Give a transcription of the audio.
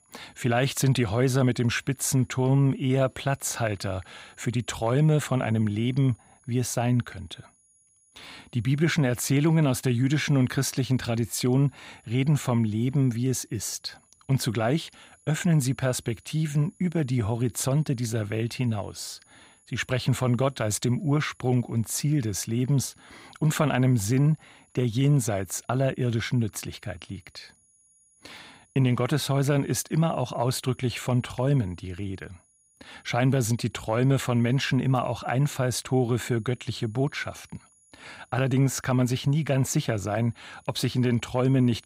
Vielleicht sind die Häuser mit dem spitzen Turm eher Platzhalter für die Träume von einem Leben, wie es sein könnte. Die biblischen Erzählungen aus der jüdischen und christlichen Tradition reden vom Leben, wie es ist, und zugleich öffnen sie Perspektiven über die Horizonte dieser Welt hinaus. Sie sprechen von Gott als dem Ursprung und Ziel des Lebens und von einem Sinn, der jenseits aller irdischen Nützlichkeit liegt. In den Gotteshäusern ist immer auch ausdrücklich von Träumen die Rede. Scheinbar sind die Träume von Menschen immer auch Einfallstore für göttliche Botschaften. Allerdings kann man sich nie ganz sicher sein, ob sich in den Träumen nicht